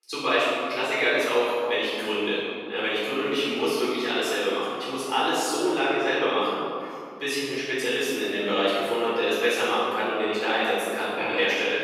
zum Beispiel, ein Klassiker ist auch, wenn ich gründe. Ja, wenn ich gründe und ich muss wirklich alles selber machen. Ich muss alles so lange selber machen, bis ich einen Spezialisten in dem Bereich gefunden habe, der das besser machen kann und den ich da einsetzen kann okay. an der Stelle.